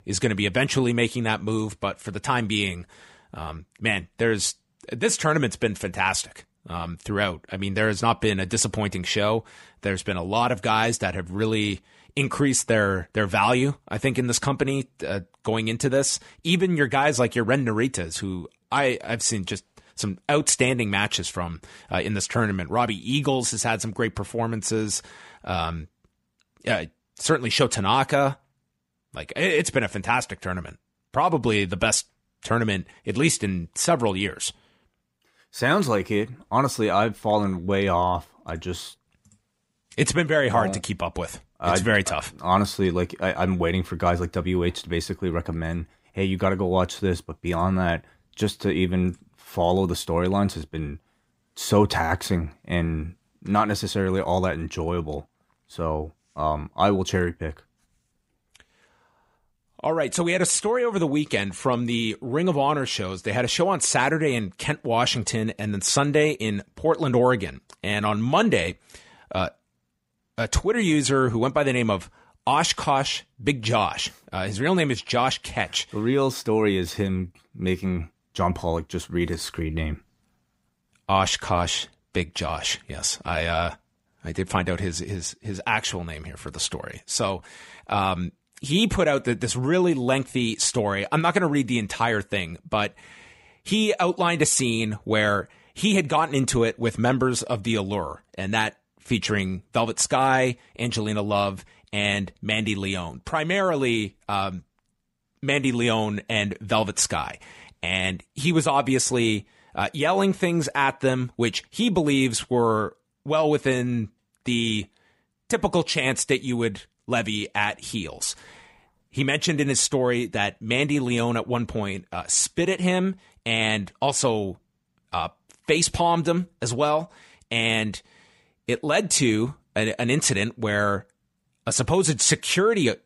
is going to be eventually making that move. But for the time being, um, man, there's this tournament's been fantastic um, throughout. I mean, there has not been a disappointing show. There's been a lot of guys that have really. Increase their their value. I think in this company, uh, going into this, even your guys like your Naritas, who I have seen just some outstanding matches from uh, in this tournament. Robbie Eagles has had some great performances. Um, yeah, certainly, Shotenaka. Like it, it's been a fantastic tournament. Probably the best tournament at least in several years. Sounds like it. Honestly, I've fallen way off. I just it's been very hard yeah. to keep up with. It's I, very tough. I, honestly, like I, I'm waiting for guys like WH to basically recommend, hey, you got to go watch this. But beyond that, just to even follow the storylines has been so taxing and not necessarily all that enjoyable. So um, I will cherry pick. All right. So we had a story over the weekend from the Ring of Honor shows. They had a show on Saturday in Kent, Washington, and then Sunday in Portland, Oregon. And on Monday, uh, a Twitter user who went by the name of Oshkosh Big Josh. Uh, his real name is Josh Ketch. The real story is him making John Pollock just read his screen name, Oshkosh Big Josh. Yes, I uh, I did find out his his his actual name here for the story. So um, he put out the, this really lengthy story. I'm not going to read the entire thing, but he outlined a scene where he had gotten into it with members of the Allure, and that. Featuring Velvet Sky, Angelina Love, and Mandy Leone, primarily um, Mandy Leon and Velvet Sky. And he was obviously uh, yelling things at them, which he believes were well within the typical chance that you would levy at heels. He mentioned in his story that Mandy Leone at one point uh, spit at him and also uh, face palmed him as well. And it led to an incident where a supposed security